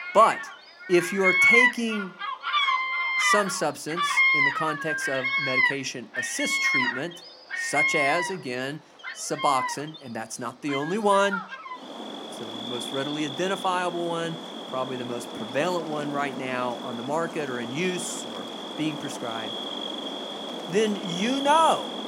But if you are taking some substance in the context of medication assist treatment, such as again Suboxone, and that's not the only one, it's the most readily identifiable one, probably the most prevalent one right now on the market or in use or being prescribed. Then you know